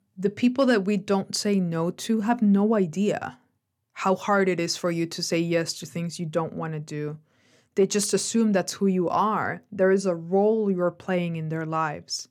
the people that we don't say no to have no idea how hard it is for you to say yes to things you don't want to do. They just assume that's who you are. There is a role you're playing in their lives.